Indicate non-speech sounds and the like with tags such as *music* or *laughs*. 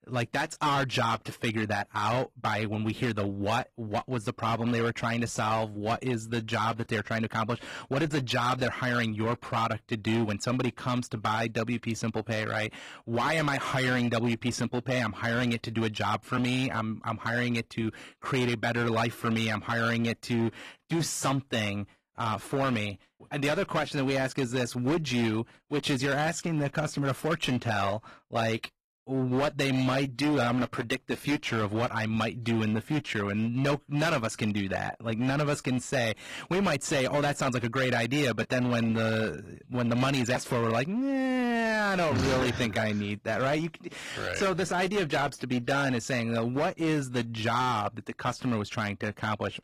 like, that's our job to figure that out by when we hear the what, what was the problem they were trying to solve? What is the job that they're trying to accomplish? What is the job they're hiring your product to do when somebody comes to buy WP Simple Pay, right? Why am I hiring WP Simple Pay? I'm hiring it to do a job for me. I'm, I'm hiring it to create a better life for me. I'm hiring it to do something uh, for me. And the other question that we ask is this Would you, which is you're asking the customer to fortune tell, like, what they might do, I'm going to predict the future of what I might do in the future, and no, none of us can do that. Like none of us can say we might say, "Oh, that sounds like a great idea," but then when the when the money is asked for, we're like, "Nah, I don't really *laughs* think I need that." Right? You can, right? So this idea of jobs to be done is saying, uh, "What is the job that the customer was trying to accomplish?"